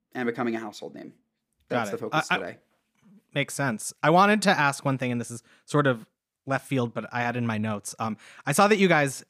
and becoming a household name that's the focus I- today I- makes sense i wanted to ask one thing and this is sort of left field but i had in my notes um, i saw that you guys